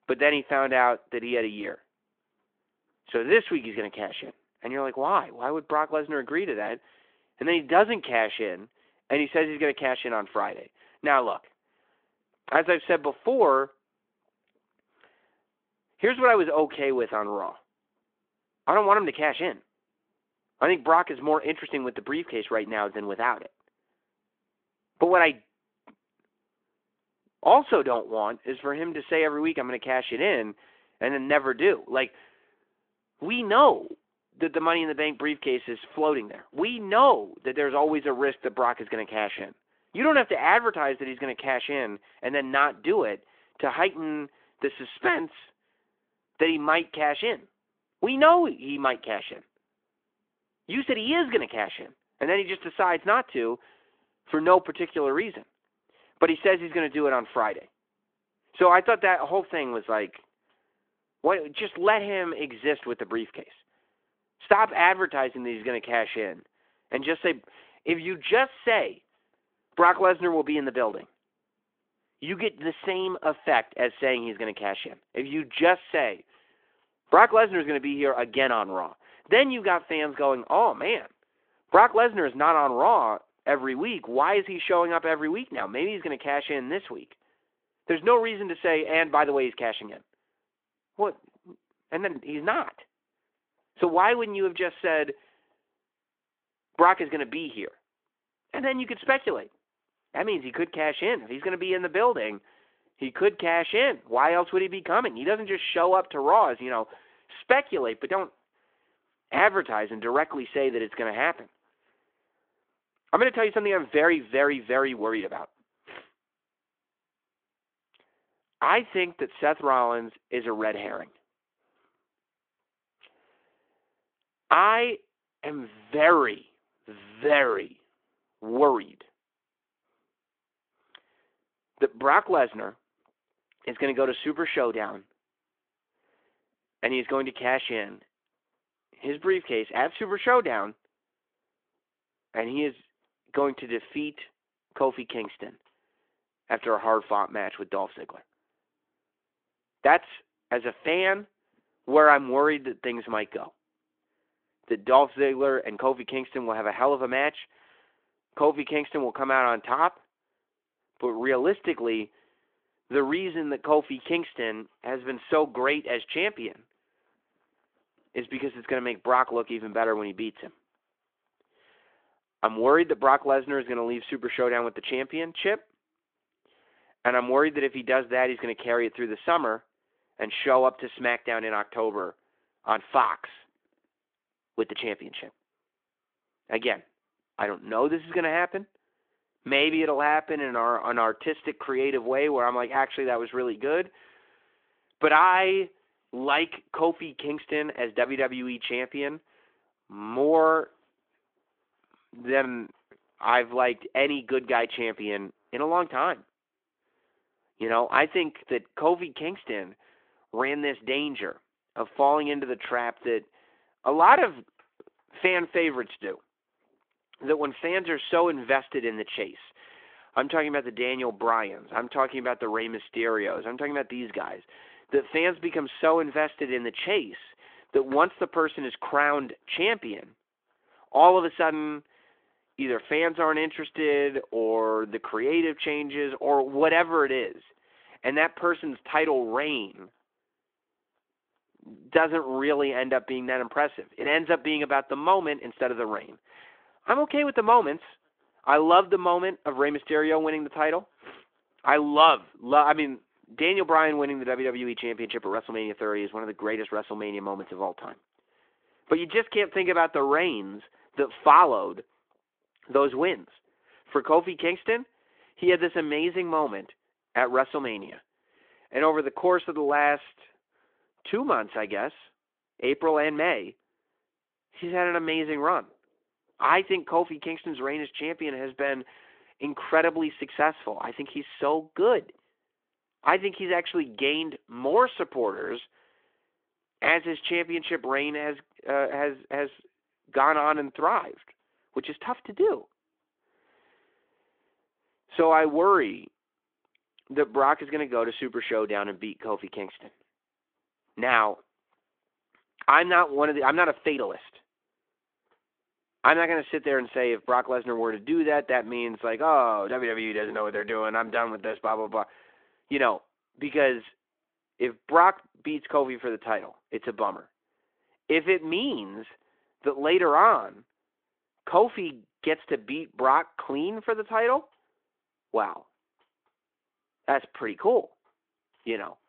but then he found out that he had a year. So this week he's going to cash in. And you're like, "Why? Why would Brock Lesnar agree to that?" And then he doesn't cash in, and he says he's going to cash in on Friday. Now look. As I've said before, here's what I was okay with on raw. I don't want him to cash in. I think Brock is more interesting with the briefcase right now than without it. But what I also, don't want is for him to say every week, I'm going to cash it in and then never do. Like, we know that the money in the bank briefcase is floating there. We know that there's always a risk that Brock is going to cash in. You don't have to advertise that he's going to cash in and then not do it to heighten the suspense that he might cash in. We know he might cash in. You said he is going to cash in and then he just decides not to for no particular reason but he says he's going to do it on Friday. So I thought that whole thing was like what just let him exist with the briefcase. Stop advertising that he's going to cash in and just say if you just say Brock Lesnar will be in the building, you get the same effect as saying he's going to cash in. If you just say Brock Lesnar is going to be here again on Raw, then you got fans going, "Oh man, Brock Lesnar is not on Raw." Every week, why is he showing up every week now? Maybe he's going to cash in this week. There's no reason to say and by the way he's cashing in. What? And then he's not. So why wouldn't you have just said Brock is going to be here? And then you could speculate. That means he could cash in if he's going to be in the building. He could cash in. Why else would he be coming? He doesn't just show up to Raws, you know. Speculate, but don't advertise and directly say that it's going to happen. I'm going to tell you something I'm very, very, very worried about. I think that Seth Rollins is a red herring. I am very, very worried that Brock Lesnar is going to go to Super Showdown and he is going to cash in his briefcase at Super Showdown and he is. Going to defeat Kofi Kingston after a hard fought match with Dolph Ziggler. That's, as a fan, where I'm worried that things might go. That Dolph Ziggler and Kofi Kingston will have a hell of a match. Kofi Kingston will come out on top. But realistically, the reason that Kofi Kingston has been so great as champion is because it's going to make Brock look even better when he beats him i'm worried that brock lesnar is going to leave super showdown with the championship and i'm worried that if he does that he's going to carry it through the summer and show up to smackdown in october on fox with the championship again i don't know this is going to happen maybe it'll happen in our, an artistic creative way where i'm like actually that was really good but i like kofi kingston as wwe champion more than I've liked any good guy champion in a long time. You know, I think that Kobe Kingston ran this danger of falling into the trap that a lot of fan favorites do. That when fans are so invested in the chase, I'm talking about the Daniel Bryans, I'm talking about the Rey Mysterios, I'm talking about these guys, that fans become so invested in the chase that once the person is crowned champion, all of a sudden, Either fans aren't interested or the creative changes or whatever it is. And that person's title reign doesn't really end up being that impressive. It ends up being about the moment instead of the reign. I'm okay with the moments. I love the moment of Rey Mysterio winning the title. I love, lo- I mean, Daniel Bryan winning the WWE Championship at WrestleMania 30 is one of the greatest WrestleMania moments of all time. But you just can't think about the reigns that followed those wins for kofi kingston he had this amazing moment at wrestlemania and over the course of the last 2 months i guess april and may he's had an amazing run i think kofi kingston's reign as champion has been incredibly successful i think he's so good i think he's actually gained more supporters as his championship reign has uh, has has gone on and thrived which is tough to do so i worry that brock is going to go to super showdown and beat kofi kingston now i'm not one of the i'm not a fatalist i'm not going to sit there and say if brock lesnar were to do that that means like oh wwe doesn't know what they're doing i'm done with this blah blah blah you know because if brock beats kofi for the title it's a bummer if it means that later on Kofi gets to beat Brock clean for the title? Wow. That's pretty cool. You know,